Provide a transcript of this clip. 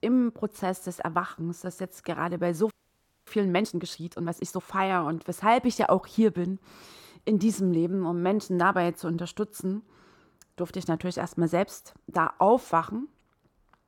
im Prozess des Erwachens, das jetzt gerade bei so vielen Menschen geschieht und was ich so feiere und weshalb ich ja auch hier bin, in diesem Leben, um Menschen dabei zu unterstützen durfte ich natürlich erstmal selbst da aufwachen